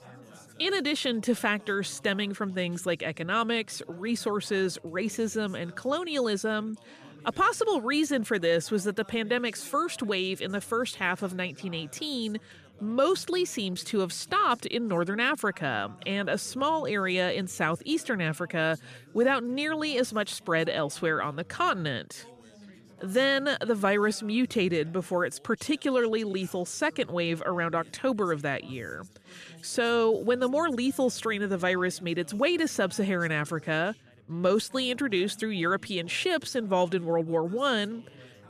In addition to factors stemming from things like economics, resources, racism, and colonialism, a possible reason for this was that the pandemic's first wave in the first half of 1918 mostly seems to have stopped in northern Africa and a small area in southeastern Africa without nearly as much spread elsewhere on the continent. Then the virus mutated before its particularly lethal second wave around October of that year. So when the more lethal strain of the virus made its way to sub Saharan Africa, Mostly introduced through European ships involved in World War I,